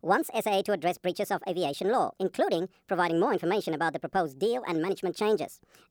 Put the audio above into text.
wants SAA to address breaches of aviation law, including providing more information about the proposed deal and management changes.